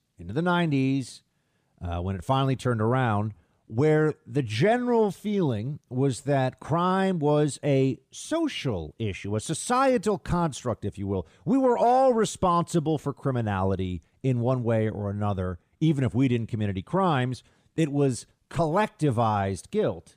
into the 90s, uh, when it finally turned around, where the general feeling was that crime was a social issue, a societal construct, if you will. We were all responsible for criminality in one way or another. Even if we didn't commit any crimes, it was collectivized guilt.